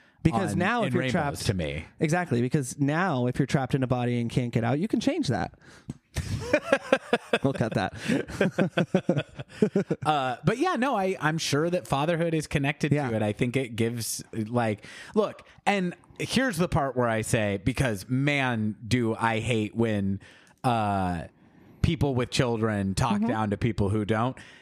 Because on, now if you're Rainbows, trapped to me. Exactly. Because now if you're trapped in a body and can't get out, you can change that. we'll cut that. uh, but yeah, no, I, I'm sure that fatherhood is connected yeah. to it. I think it gives, like, look. And here's the part where I say, because man, do I hate when uh, people with children talk mm-hmm. down to people who don't.